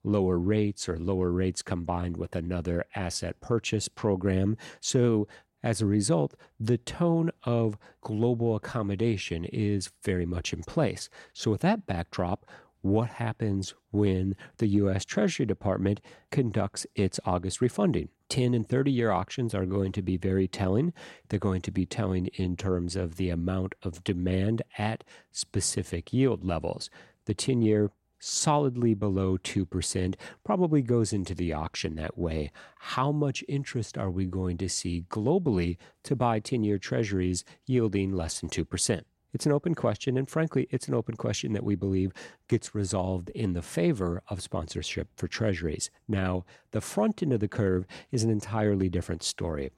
lower rates or lower rates combined with another asset purchase program so as a result, the tone of global accommodation is very much in place. So, with that backdrop, what happens when the US Treasury Department conducts its August refunding? 10 and 30 year auctions are going to be very telling. They're going to be telling in terms of the amount of demand at specific yield levels. The 10 year Solidly below 2% probably goes into the auction that way. How much interest are we going to see globally to buy 10 year treasuries yielding less than 2%? It's an open question. And frankly, it's an open question that we believe gets resolved in the favor of sponsorship for treasuries. Now, the front end of the curve is an entirely different story.